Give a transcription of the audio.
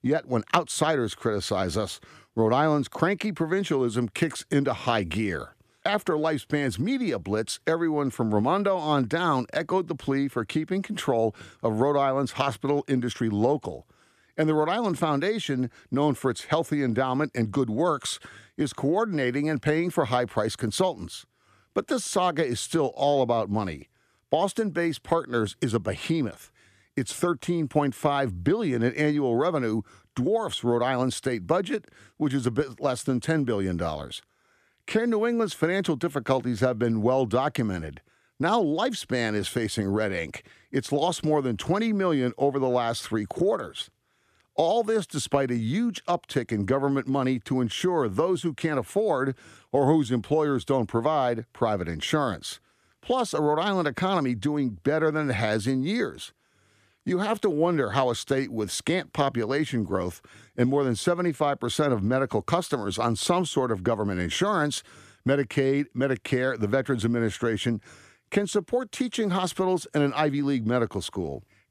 Yet when outsiders criticize us, Rhode Island's cranky provincialism kicks into high gear. After Lifespan's media blitz, everyone from Raimondo on down echoed the plea for keeping control of Rhode Island's hospital industry local. And the Rhode Island Foundation, known for its healthy endowment and good works, is coordinating and paying for high priced consultants but this saga is still all about money boston-based partners is a behemoth it's 13.5 billion in annual revenue dwarfs rhode island's state budget which is a bit less than 10 billion dollars care new england's financial difficulties have been well documented now lifespan is facing red ink it's lost more than 20 million over the last three quarters all this despite a huge uptick in government money to ensure those who can't afford or whose employers don't provide private insurance. Plus, a Rhode Island economy doing better than it has in years. You have to wonder how a state with scant population growth and more than 75% of medical customers on some sort of government insurance, Medicaid, Medicare, the Veterans Administration, can support teaching hospitals and an Ivy League medical school.